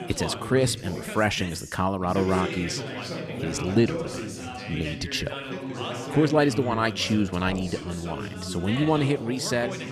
It's as crisp and refreshing as the Colorado Rockies. It is literally made to chill. Coors Light is the one I choose when I need to unwind. So when you want to hit reset,